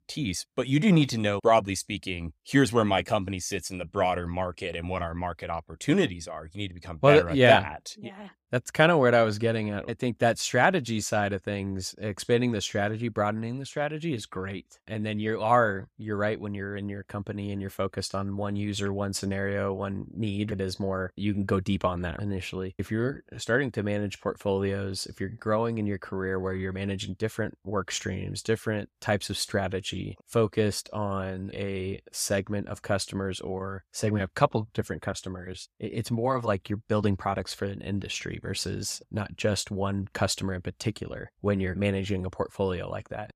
but you do need to know, broadly speaking, here's where my company sits in the broader market market and what our market opportunities are you need to become well, better at yeah. that yeah, yeah. That's kind of what I was getting at. I think that strategy side of things, expanding the strategy, broadening the strategy is great. And then you are, you're right when you're in your company and you're focused on one user, one scenario, one need. It is more, you can go deep on that initially. If you're starting to manage portfolios, if you're growing in your career where you're managing different work streams, different types of strategy focused on a segment of customers or segment of a couple different customers, it's more of like you're building products for an industry versus not just one customer in particular when you're managing a portfolio like that.